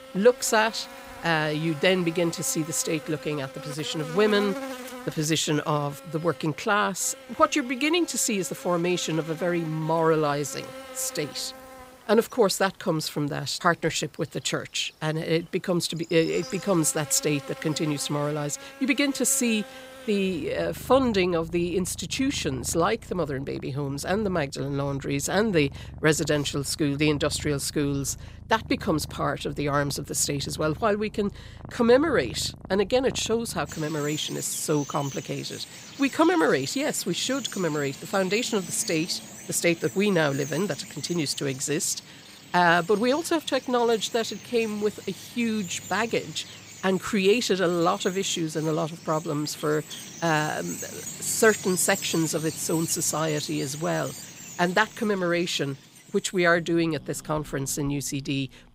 looks at uh, you then begin to see the state looking at the position of women, the position of the working class. what you're beginning to see is the formation of a very moralizing state and of course that comes from that partnership with the church and it becomes to be it becomes that state that continues to moralize you begin to see. The uh, funding of the institutions like the mother and baby homes and the Magdalen laundries and the residential school, the industrial schools, that becomes part of the arms of the state as well. While we can commemorate, and again, it shows how commemoration is so complicated. We commemorate, yes, we should commemorate the foundation of the state, the state that we now live in, that continues to exist. Uh, but we also have to acknowledge that it came with a huge baggage. And created a lot of issues and a lot of problems for um, certain sections of its own society as well. And that commemoration, which we are doing at this conference in UCD.